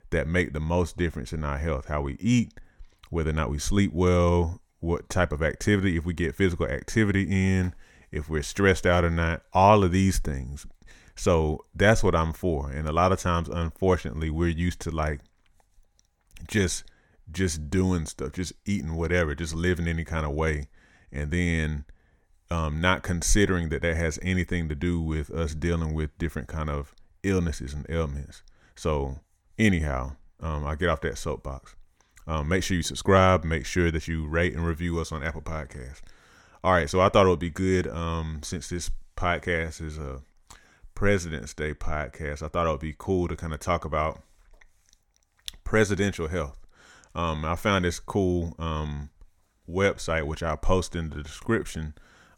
that make the most difference in our health how we eat whether or not we sleep well what type of activity if we get physical activity in if we're stressed out or not all of these things so that's what I'm for and a lot of times unfortunately we're used to like just just doing stuff just eating whatever just living any kind of way and then um, not considering that that has anything to do with us dealing with different kind of illnesses and ailments so anyhow um, i get off that soapbox um, make sure you subscribe make sure that you rate and review us on apple podcast all right so i thought it would be good um, since this podcast is a president's day podcast i thought it would be cool to kind of talk about presidential health um, I found this cool um, website, which I'll post in the description,